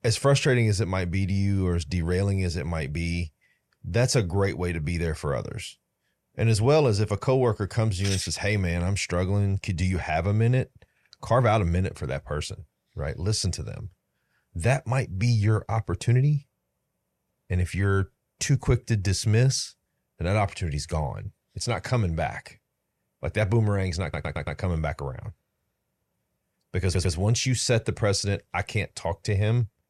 As frustrating as it might be to you, or as derailing as it might be, that's a great way to be there for others. And as well as if a coworker comes to you and says, Hey, man, I'm struggling. Do you have a minute? Carve out a minute for that person, right? Listen to them. That might be your opportunity. And if you're too quick to dismiss, then that opportunity has gone. It's not coming back. Like that boomerang is not coming back around. Because once you set the precedent, I can't talk to him